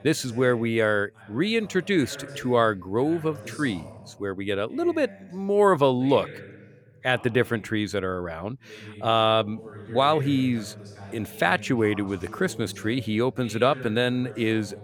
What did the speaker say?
This is where we are reintroduced to our grove of trees, where we get a little bit more of a look at the different trees that are around. Um, while he's infatuated with the Christmas tree, he opens it up and then is